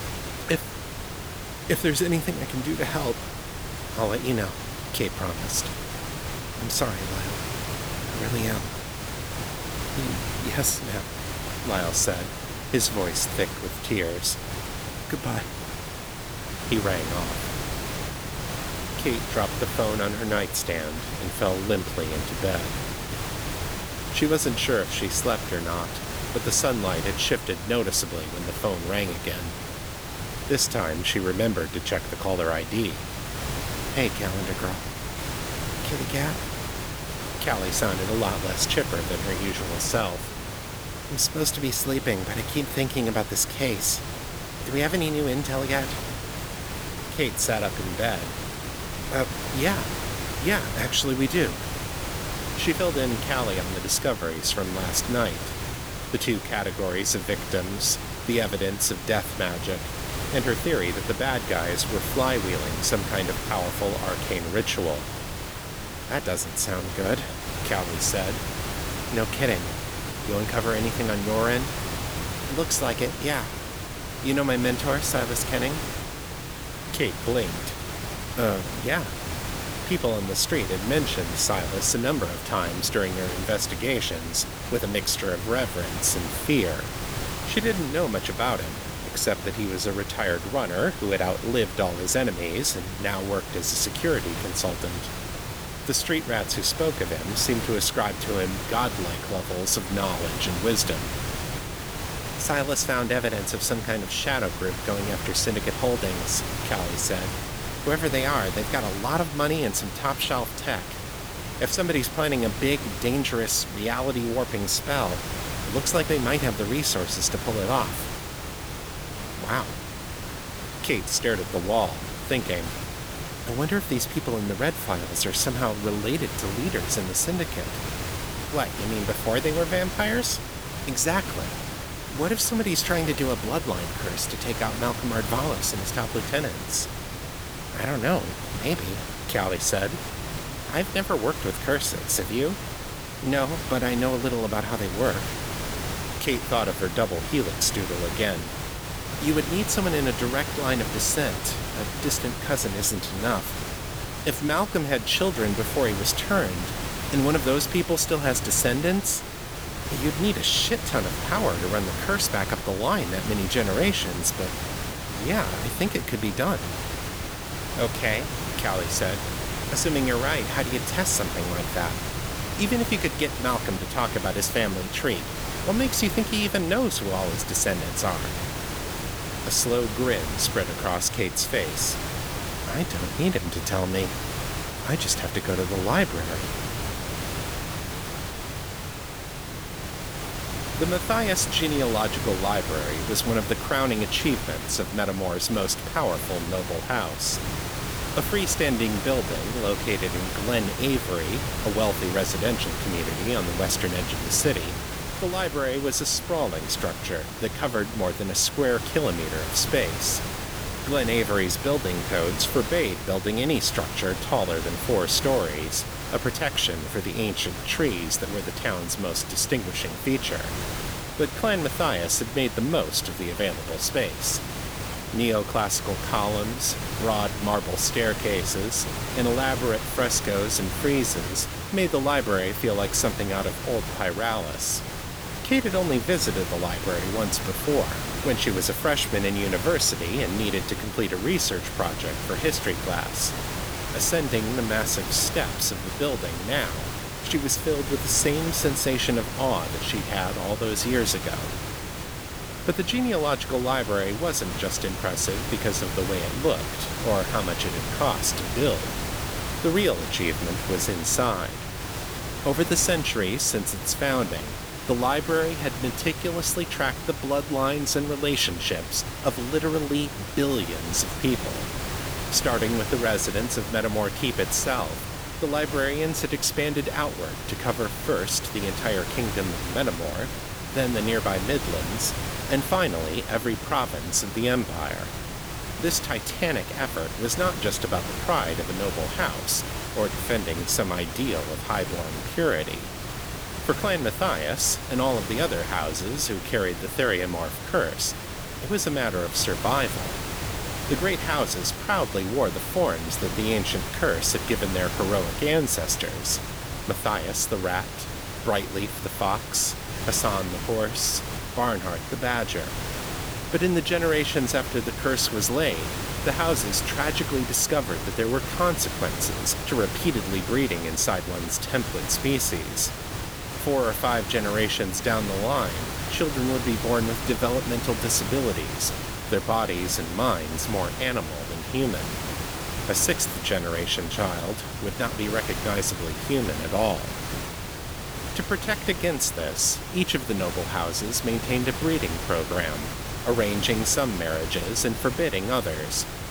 If. if there's anything I can do to help, I'll let you know, Kate promised. I'm sorry, Lyle. I really am. Y- yes, ma'am, Lyle said, his voice thick with tears. Goodbye. He rang off. Kate dropped the phone on her nightstand and fell limply into bed. She wasn't sure if she slept or not, but the sunlight had shifted noticeably when the phone rang again. This time she remembered to check the caller ID. Hey, calendar girl. Kitty cat. Callie sounded a lot less chipper than her usual self. I'm supposed to be sleeping, but I keep thinking about this case. Do we have any new intel yet? Kate sat up in bed. Uh, yeah, yeah, actually, we do. She filled in Callie on the discoveries from last night the two categories of victims, the evidence of death magic, and her theory that the bad guys were flywheeling some kind of powerful arcane ritual. That doesn't sound good, Callie said. No kidding. You uncover anything on your end? It looks like it, yeah. You know my mentor, Silas Kenning? Kate blinked. Uh, yeah. People on the street had mentioned Silas a number of times during her investigations with a mixture of reverence and fear. She didn't know much about him, except that he was a retired runner who had outlived all his enemies and now worked as a security consultant. The street rats who spoke of him seemed to ascribe to him godlike levels of knowledge and wisdom. Silas found evidence of some kind of shadow group going after Syndicate Holdings, Callie said. Whoever they are, they've got a lot of money and some top shelf tech. If somebody's planning a big, dangerous, reality warping spell, it looks like they might have the resources to pull it off. Wow. Kate stared at the wall, thinking, I wonder if these people in the Red Files are somehow related to leaders in the Syndicate. What, you mean before they were vampires? Exactly. What if somebody's trying to do a bloodline curse to take out Malcolm Arvalos and his top lieutenants? I don't know, maybe, Callie said. I've never worked with curses, have you? No, but I know a little about how they work. Kate thought of her double helix doodle again. You would need someone in a direct line of descent, a distant cousin isn't enough. If Malcolm had children before he was turned, and one of those people still has descendants, you'd need a shit ton of power to run the curse back up the line that many generations, but yeah, I think it could be done. Okay, Callie said. Assuming you're right, how do you test something like that? Even if you could get Malcolm to talk about his family tree, what makes you think he even knows who all his descendants are? A slow grin spread across Kate's face. I don't need him to tell me. I just have to go to the library. The Matthias Genealogical Library was one of the crowning achievements of Metamore's most powerful noble house. A freestanding building located in Glen Avery, a wealthy residential community on the western edge of the city, the library was a sprawling structure that covered more than a square kilometer of space. Glen Avery's building codes forbade building any structure taller than four stories, a protection for the ancient trees that were the town's most distinguishing feature. But Clan Mathias had made the most of the available space. Neoclassical columns, broad marble staircases, and elaborate frescoes and friezes made the library feel like something out of old Pyrallis. Kate had only visited the library once before, when she was a freshman in university and needed to complete a research project for history class. Ascending the massive steps of the building now, she was filled with the same sensation of awe that she'd had all those years ago. But the genealogical library wasn't just impressive because of the way it looked or how much it had cost to build. The real achievement was inside. Over the centuries since its founding, the library had meticulously tracked the bloodlines and relationships of literally billions of people. Starting with the residents of Metamore Keep itself, the librarians had expanded outward to cover first the entire kingdom of Metamore, then the nearby Midlands and finally every province of the empire. this titanic effort was not just about the pride of a noble house or defending some ideal of highborn purity for clan matthias and all of the other houses who carried the theriomorph curse it was a matter of survival the great houses proudly wore the forms that the ancient curse had given their heroic ancestors matthias the rat brightleaf the fox hassan the horse. Barnhart the Badger. But in the generations after the curse was laid, the houses tragically discovered that there were consequences to repeatedly breeding inside one's template species. Four or five generations down the line, children would be born with developmental disabilities, their bodies and minds more animal than human. A sixth generation child would not be recognizably human at all. To protect against this, each of the noble houses maintained a breeding program, arranging some marriages and forbidding others,